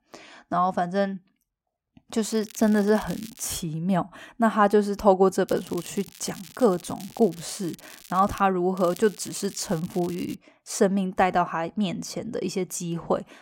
，然后反正。就是真的是很奇妙，那他就是透过这本书去讲各种故事，然后他如何就只是臣服于生命带到他面前的一些机会